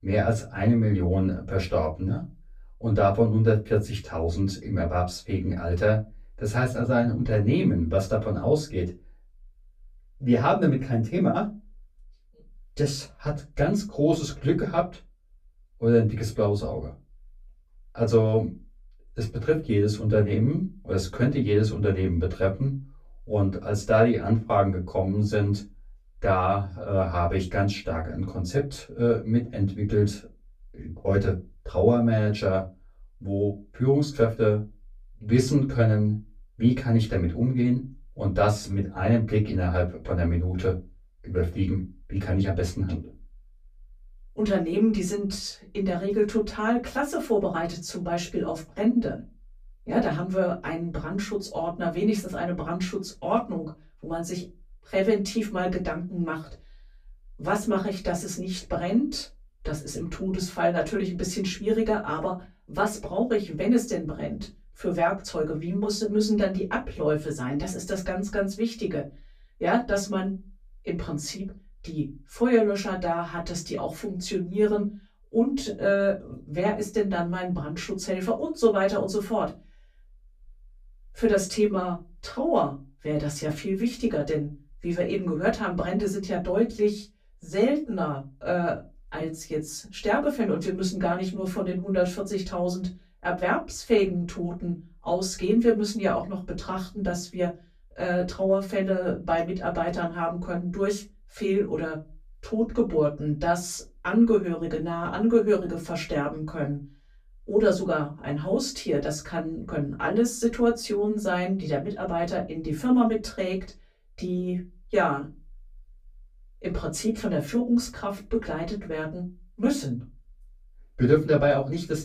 mehr als eine Million Verstorbene und davon 140.000 im erwerbsfähigen Alter. Das heißt also ein Unternehmen, was davon ausgeht, wir haben damit kein Thema, das hat ganz großes Glück gehabt, oder ein dickes blaues Auge. Also es betrifft jedes Unternehmen oder es könnte jedes Unternehmen betreffen. Und als da die Anfragen gekommen sind, da äh, habe ich ganz stark ein Konzept äh, mitentwickelt. Heute Trauermanager, wo Führungskräfte wissen können, wie kann ich damit umgehen und das mit einem Blick innerhalb von einer Minute überfliegen, wie kann ich am besten handeln. Unternehmen, die sind in der Regel total klasse vorbereitet, zum Beispiel auf Brände. Ja, da haben wir einen Brandschutzordner, wenigstens eine Brandschutzordnung, wo man sich präventiv mal Gedanken macht: Was mache ich, dass es nicht brennt? Das ist im Todesfall natürlich ein bisschen schwieriger, aber was brauche ich, wenn es denn brennt? Für Werkzeuge, wie muss, müssen dann die Abläufe sein? Das ist das ganz, ganz Wichtige. Ja, dass man im Prinzip die Feuerlöscher da hat, dass die auch funktionieren und äh, wer ist denn dann mein Brandschutzhelfer und so weiter und so fort. Für das Thema Trauer wäre das ja viel wichtiger, denn wie wir eben gehört haben, Brände sind ja deutlich seltener äh, als jetzt Sterbefälle und wir müssen gar nicht nur von den 140.000 erwerbsfähigen Toten ausgehen, wir müssen ja auch noch betrachten, dass wir äh, Trauerfälle bei Mitarbeitern haben können durch Fehl oder Todgeburten, dass Angehörige, nahe Angehörige versterben können oder sogar ein Haustier, das kann, können alles Situationen sein, die der Mitarbeiter in die Firma mitträgt, die ja im Prinzip von der Führungskraft begleitet werden müssen. Wir dürfen dabei auch nicht das